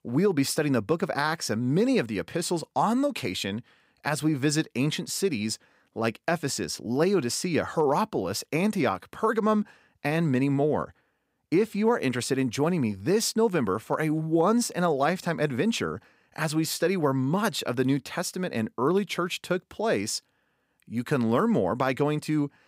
We'll be studying the book of Acts and many of the epistles on location as we visit ancient cities. Like Ephesus, Laodicea, Hierapolis, Antioch, Pergamum, and many more. If you are interested in joining me this November for a once in a lifetime adventure as we study where much of the New Testament and early church took place, you can learn more by going to